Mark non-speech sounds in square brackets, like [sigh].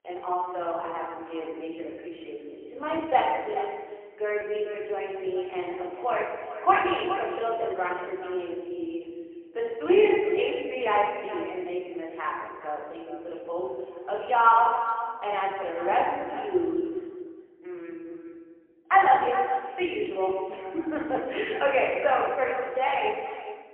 And also, I have to give major appreciation to my bestest, Girdley, for joining me. And, of course, Courtney from Built and Brunch for being the the sweetest HBIC in making this happen. So thank you for the both of y'all. And as for the rest of yous, mm-hmm. I love you. The usual. [laughs] okay, so for today,